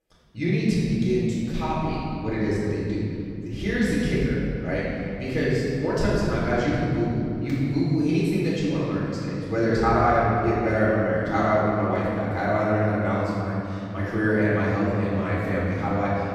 you need to begin to copy what it is that they do. Here's the kicker. Right. Because more times than not, guys, you can Google. You can Google anything that you want to learn these days, whether it's how do I get better at my marriage? How do I win my wife back? How do I learn how to balance my my career and my health and my family? How do I